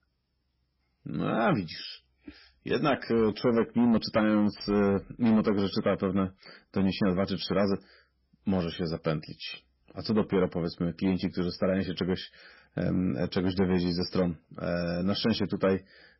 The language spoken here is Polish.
No a widzisz. Jednak człowiek mimo czytając, mimo tego, że czyta pewne doniesienia dwa czy trzy razy, może się zapętlić. A co dopiero, powiedzmy, klienci, którzy starają się czegoś, czegoś dowiedzieć ze stron. Na szczęście tutaj